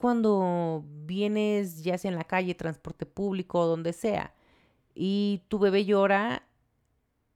vienes, ya sea en la calle, transporte público o donde sea, y tu bebé llora